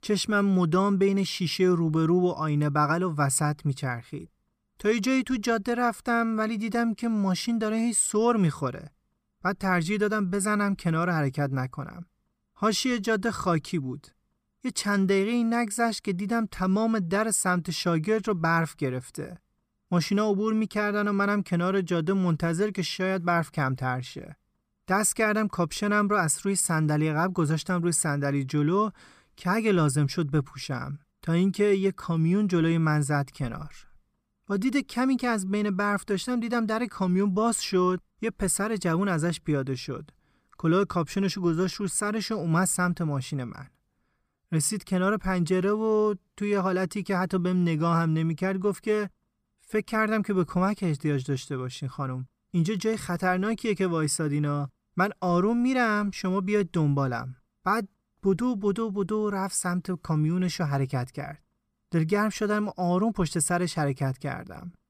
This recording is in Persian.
چشمم مدام بین شیشه روبرو و آینه بغل و وسط میچرخید. تا جایی تو جاده رفتم ولی دیدم که ماشین داره هی سر میخوره و ترجیح دادم بزنم کنار حرکت نکنم. هاشی جاده خاکی بود. یه چند دقیقه این نگذشت که دیدم تمام در سمت شاگرد رو برف گرفته. ماشینا عبور میکردن و منم کنار جاده منتظر که شاید برف کمتر شه. دست کردم کاپشنم رو از روی صندلی قبل گذاشتم روی صندلی جلو که اگه لازم شد بپوشم تا اینکه یه کامیون جلوی من زد کنار با دید کمی که از بین برف داشتم دیدم در کامیون باز شد یه پسر جوون ازش پیاده شد کلاه کاپشنش گذاشت رو سرش و اومد سمت ماشین من رسید کنار پنجره و توی حالتی که حتی بهم نگاه هم نمی کرد گفت که فکر کردم که به کمک احتیاج داشته باشین خانم اینجا جای خطرناکیه که وایسادینا من آروم میرم شما بیاید دنبالم بعد بودو بودو بودو رفت سمت کامیونش رو حرکت کرد دلگرم شدم و آروم پشت سرش حرکت کردم